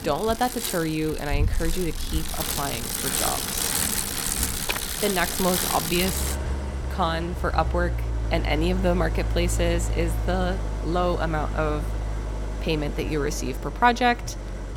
don't let that deter you. And I encourage you to keep applying for jobs. The next most obvious con for Upwork and any of the marketplaces is the low amount of payment that you receive per project.